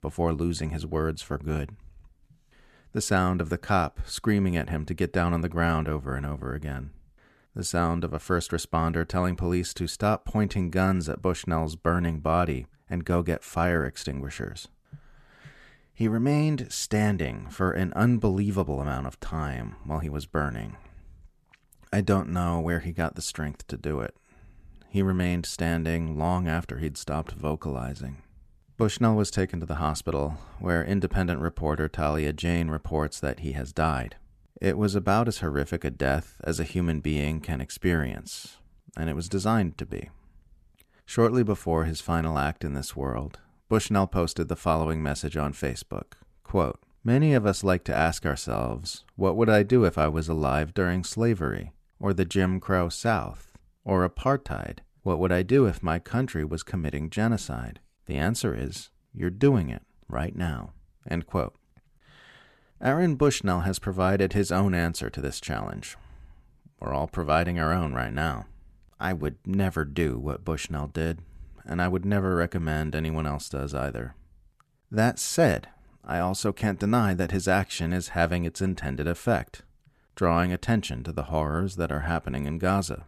before losing his words for good. The sound of the cop screaming at him to get down on the ground over and over again. The sound of a first responder telling police to stop pointing guns at Bushnell's burning body and go get fire extinguishers. He remained standing for an unbelievable amount of time while he was burning. I don't know where he got the strength to do it. He remained standing long after he'd stopped vocalizing. Bushnell was taken to the hospital, where independent reporter Talia Jane reports that he has died. It was about as horrific a death as a human being can experience, and it was designed to be. Shortly before his final act in this world, Bushnell posted the following message on Facebook. Quote, Many of us like to ask ourselves, What would I do if I was alive during slavery, or the Jim Crow South, or apartheid? What would I do if my country was committing genocide? The answer is, You're doing it right now. End quote. Aaron Bushnell has provided his own answer to this challenge. We're all providing our own right now. I would never do what Bushnell did. And I would never recommend anyone else does either. That said, I also can't deny that his action is having its intended effect, drawing attention to the horrors that are happening in Gaza.